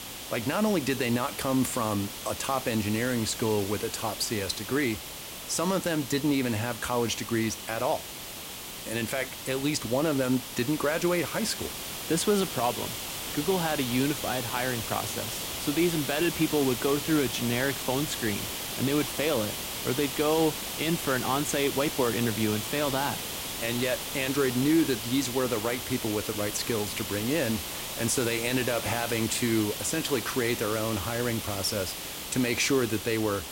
like not only did they not come from a top engineering school with a top CS degree, some of them didn't even have college degrees at all. And in fact, at least one of them didn't graduate high school. This was a problem. Google had a unified hiring process. So these embedded people would go through a generic phone screen and they would fail it, or they'd go in for an on site whiteboard interview and fail that and yet android knew that these were the right people with the right skills to bring in and so they ended up having to essentially create their own hiring process to make sure that they were